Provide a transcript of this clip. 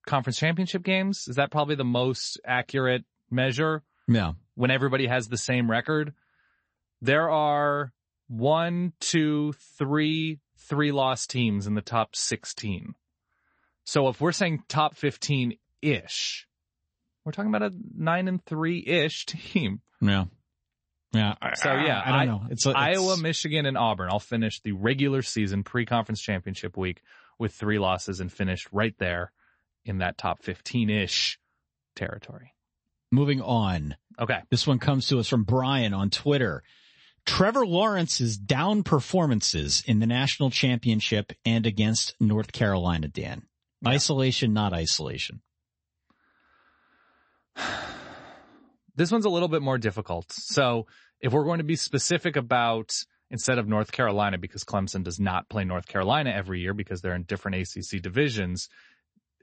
conference championship games, is that probably the most accurate measure? Yeah. When everybody has the same record, there are one, two, three, three lost teams in the top 16. So, if we're saying top 15 ish, we're talking about a nine and three ish team. Yeah. Yeah. So yeah, uh, I, I don't know. It's, it's, Iowa, Michigan, and Auburn. I'll finish the regular season pre-conference championship week with three losses and finished right there in that top 15-ish territory. Moving on. Okay. This one comes to us from Brian on Twitter. Trevor Lawrence's down performances in the National Championship and against North Carolina Dan. Yeah. Isolation, not isolation. This one's a little bit more difficult. So, if we're going to be specific about instead of North Carolina, because Clemson does not play North Carolina every year because they're in different ACC divisions,